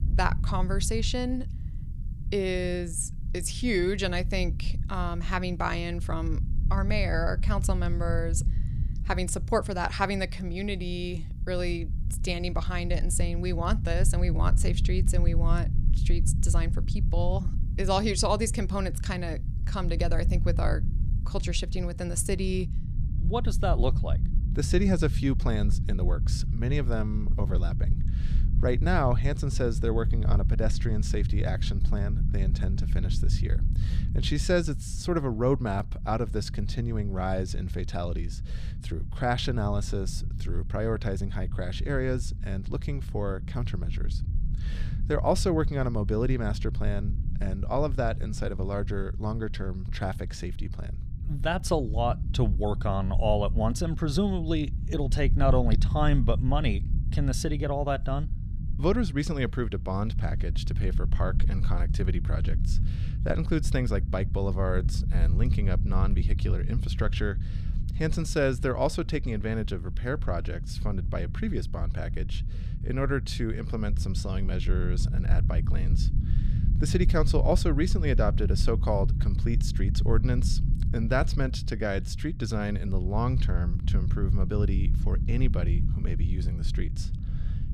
that conversation is is huge. And I think um, having buy-in from our mayor, our council members, Having support for that, having the community really standing behind it and saying, we want this and we want safe streets and we want streets designed for people is all here. So, all these components kind of come together, I think, with our culture shifting within the city. What does that look like? The city has a few plans in the works, many of them overlapping. Right now, Hansen says they're working on a pedestrian safety action plan they intend to finish this year. And she says it's sort of a roadmap out of this continuing rise in fatalities through crash analysis, through prioritizing high crash areas, and looking for countermeasures. They're also working on a mobility master plan, and all of that inside of a larger, longer term traffic safety plan. That's a lot to work on all at once. And presumably, it'll take not only time but money. Can the city get all that done? Voters recently approved a bond package to pay for park and connectivity projects. That includes things like bike boulevards and linking up non vehicular infrastructure. Hansen says they're also taking advantage of repair projects funded by a previous bond package in order to implement some slowing measures and add bike lanes. The City Council also recently adopted a so called Complete Streets Ordinance, and that's meant to guide street design in the long term to improve mobility for anybody who may be using the streets.